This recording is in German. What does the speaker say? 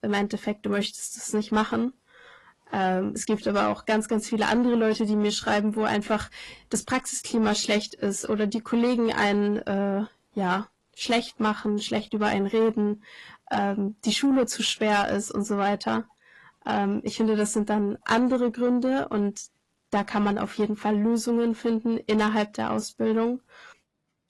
im Endeffekt du möchtest es nicht machen. Ähm, es gibt aber auch ganz, ganz viele andere Leute, die mir schreiben, wo einfach das Praxisklima schlecht ist oder die Kollegen einen äh, ja, schlecht machen, schlecht über einen reden, ähm, die Schule zu schwer ist und so weiter. Ähm, ich finde, das sind dann andere Gründe und da kann man auf jeden Fall Lösungen finden innerhalb der Ausbildung.